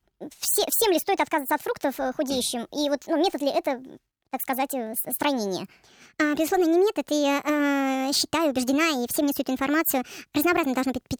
все, всем ли стоит отказываться от фруктов худеющим? И вот ну, метод ли это, так сказать, стройнение? А, безусловно, не метод и... А считаю убеждена и всем несу эту информацию разнообразным должно быть